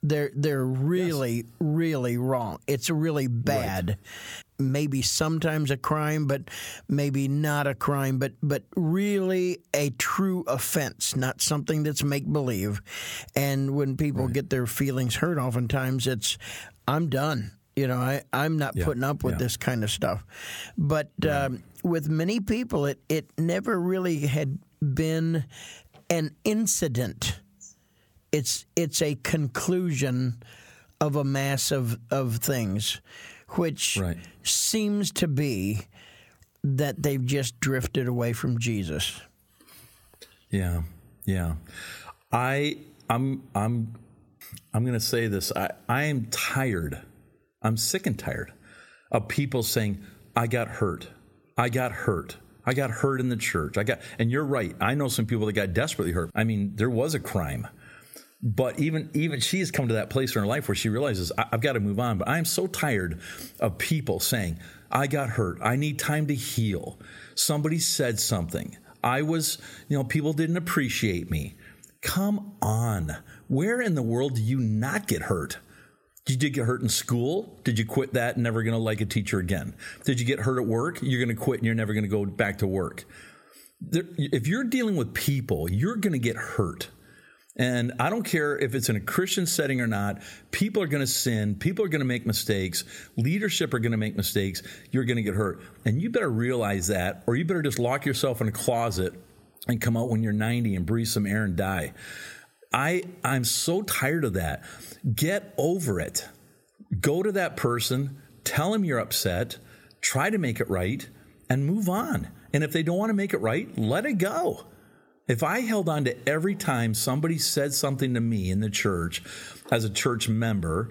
They're they're really yes. really wrong. It's really bad. Right. Maybe sometimes a crime, but maybe not a crime. But but really a true offense, not something that's make believe. And when people right. get their feelings hurt, oftentimes it's I'm done. You know, I am not yeah. putting up with yeah. this kind of stuff. But right. um, with many people, it it never really had been an incident. It's, it's a conclusion of a mass of, of things which right. seems to be that they've just drifted away from jesus yeah yeah I, i'm, I'm, I'm going to say this I, I am tired i'm sick and tired of people saying i got hurt i got hurt i got hurt in the church i got and you're right i know some people that got desperately hurt i mean there was a crime but even, even she has come to that place in her life where she realizes, I've got to move on. But I am so tired of people saying, I got hurt. I need time to heal. Somebody said something. I was, you know, people didn't appreciate me. Come on. Where in the world do you not get hurt? You did you get hurt in school? Did you quit that? Never going to like a teacher again. Did you get hurt at work? You're going to quit and you're never going to go back to work. There, if you're dealing with people, you're going to get hurt. And I don't care if it's in a Christian setting or not, people are gonna sin, people are gonna make mistakes, leadership are gonna make mistakes, you're gonna get hurt. And you better realize that, or you better just lock yourself in a closet and come out when you're 90 and breathe some air and die. I, I'm so tired of that. Get over it. Go to that person, tell them you're upset, try to make it right, and move on. And if they don't wanna make it right, let it go. If I held on to every time somebody said something to me in the church, as a church member